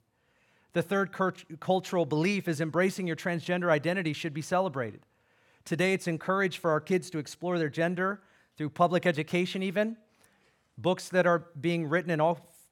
The third cultural belief is embracing your transgender identity should be celebrated. Today, it's encouraged for our kids to explore their gender through public education, even books that are being written in all